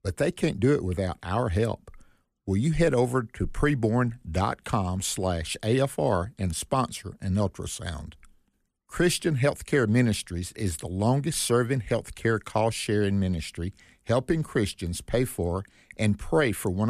But they can't do it without our help. Will you head over to preborn.com slash AFR and sponsor an ultrasound? Christian Healthcare Ministries is the longest serving healthcare cost sharing ministry, helping Christians pay for and pray for